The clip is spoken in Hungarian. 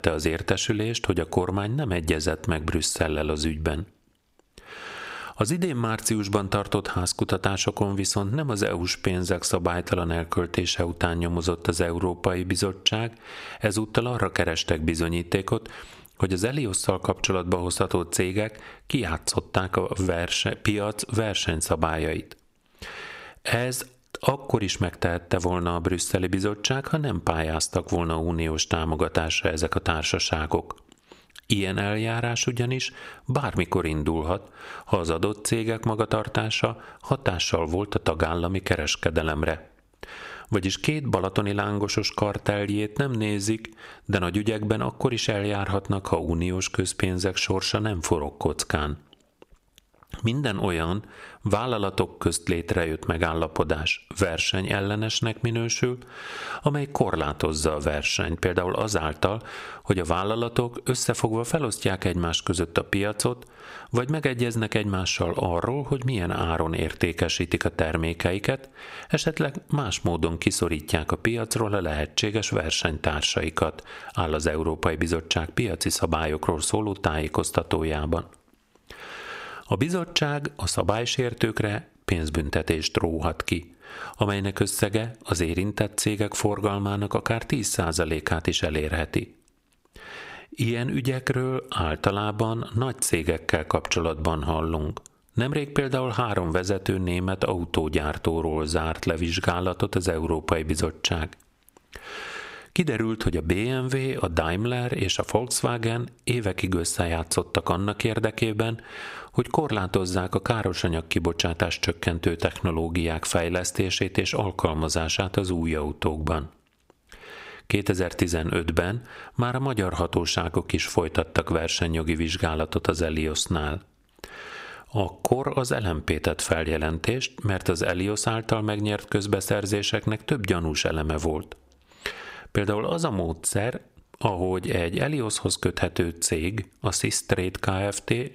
az értesülést, hogy a kormány nem egyezett meg Brüsszellel az ügyben. Az idén márciusban tartott házkutatásokon viszont nem az EU-s pénzek szabálytalan elköltése után nyomozott az Európai Bizottság, ezúttal arra kerestek bizonyítékot, hogy az Eliosszal kapcsolatba hozható cégek kiátszották a verse piac versenyszabályait. Ez akkor is megtehette volna a Brüsszeli Bizottság, ha nem pályáztak volna uniós támogatásra ezek a társaságok. Ilyen eljárás ugyanis bármikor indulhat, ha az adott cégek magatartása hatással volt a tagállami kereskedelemre. Vagyis két balatoni lángosos karteljét nem nézik, de nagy ügyekben akkor is eljárhatnak, ha uniós közpénzek sorsa nem forog kockán. Minden olyan, Vállalatok közt létrejött megállapodás versenyellenesnek minősül, amely korlátozza a versenyt. Például azáltal, hogy a vállalatok összefogva felosztják egymás között a piacot, vagy megegyeznek egymással arról, hogy milyen áron értékesítik a termékeiket, esetleg más módon kiszorítják a piacról a lehetséges versenytársaikat, áll az Európai Bizottság piaci szabályokról szóló tájékoztatójában. A bizottság a szabálysértőkre pénzbüntetést róhat ki, amelynek összege az érintett cégek forgalmának akár 10%-át is elérheti. Ilyen ügyekről általában nagy cégekkel kapcsolatban hallunk. Nemrég például három vezető német autógyártóról zárt levizsgálatot az Európai Bizottság. Kiderült, hogy a BMW, a Daimler és a Volkswagen évekig összejátszottak annak érdekében, hogy korlátozzák a károsanyag kibocsátás csökkentő technológiák fejlesztését és alkalmazását az új autókban. 2015-ben már a magyar hatóságok is folytattak versenyjogi vizsgálatot az Eliosnál. Akkor az lmp feljelentést, mert az Elios által megnyert közbeszerzéseknek több gyanús eleme volt. Például az a módszer, ahogy egy Elioshoz köthető cég, a Sistrate Kft.